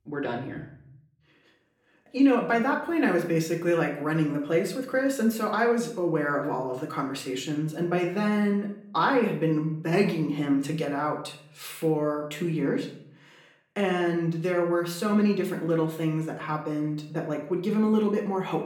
we're done here? You know, by that point I was basically like running the place with Chris, and so I was aware of all of the conversations, and by then I had been begging him to get out for 2 years. And there were so many different little things that happened that like would give him a little bit more